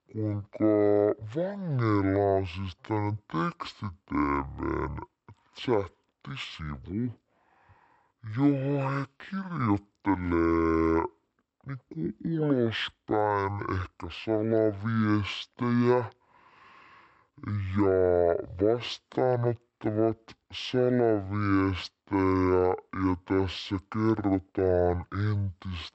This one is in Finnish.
kuinka vangeilla on siis tämmöinen teksti chattisivu, johon he kirjoittelee niin kuin ulospäin ehkä salaviestejä ja vastaanottavat salaviestejä ja tässä kerrotaan